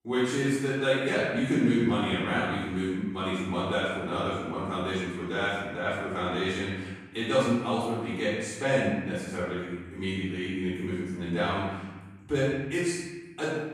Which is that, like, yeah, you can move money around. You can move money from one DAF to another, from one foundation to a DAF, from a DAF to a foundation. It doesn't ultimately get spent necessarily immediately. You, know, you can move it from an endowment. But it's a,